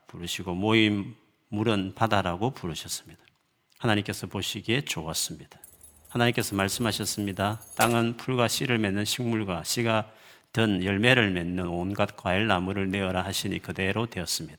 부르시고 모임, 물은 바다라고 부르셨습니다. 하나님께서 보시기에 좋았습니다. 하나님께서 말씀하셨습니다. 땅은 풀과 씨를 맺는 식물과 씨가 든 열매를 맺는 온갖 과일나무를 내어라 하시니 그대로